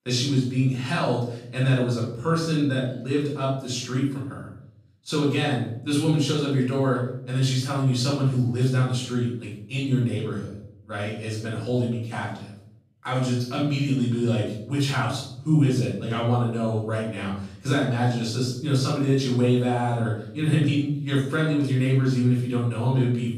that she was being held and that it was a person that lived up the street from her. So again, this woman shows up your door, and then she's telling you someone who lives down the street, like in your neighborhood, right has been holding me captive. I would just immediately be like, which house? Who is it? Like, I wanna know right now. Cause I imagine it's just, you know, somebody that you wave at, or, you know what I mean? You're friendly with your neighbors, even if you don't know them. It would be